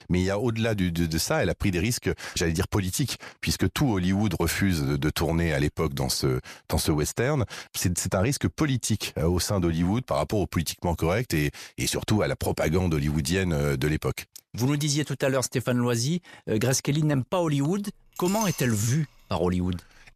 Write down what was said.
Mais il y a au-delà de, de, de ça, elle a pris des risques, j'allais dire, politiques, puisque tout Hollywood refuse de, de tourner à l'époque dans ce dans ce western. C'est, c'est un risque politique au sein d'Hollywood par rapport au politiquement correct et, et surtout à la propagande hollywoodienne de l'époque. Vous nous disiez tout à l'heure, Stéphane Loisy, euh, Grace Kelly n'aime pas Hollywood. Comment est-elle vue par Hollywood